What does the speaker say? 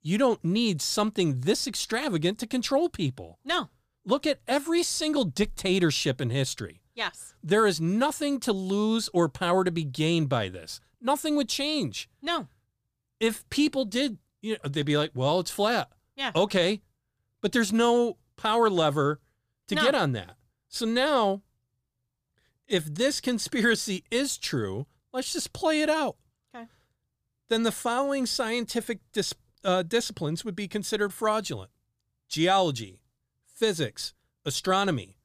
You don't need something this extravagant to control people. No. Look at every single dictatorship in history. Yes. There is nothing to lose or power to be gained by this. Nothing would change. No. If people did, you know, they'd be like, "Well, it's flat." Yeah. Okay. But there's no power lever to no. get on that. So now, if this conspiracy is true, let's just play it out. Okay. Then the following scientific dis- uh, disciplines would be considered fraudulent. Geology, physics, astronomy,